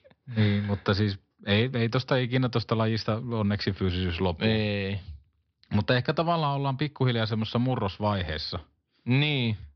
mutta siis ei, ei tosta ikinä tosta lajista onneksi fyysisyys lopu. Ei. Mutta ehkä tavallaan ollaan pikkuhiljaa semmoisessa murrosvaiheessa. Niin.